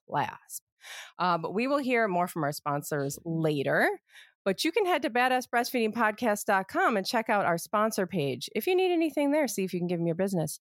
Uh, but we will hear more from our sponsors later. But you can head to badassbreastfeedingpodcast.com and check out our sponsor page. If you need anything there, see if you can give them your business.